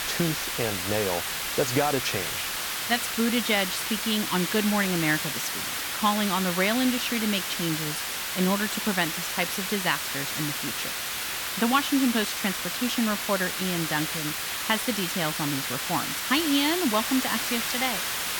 tooth and nail. That's got to change. That's Buttigieg speaking on Good Morning America this week, calling on the rail industry to make changes in order to prevent these types of disasters in the future. The Washington Post transportation reporter Ian Duncan has the details on these reforms. Hi, Ian. Welcome to Axios Today.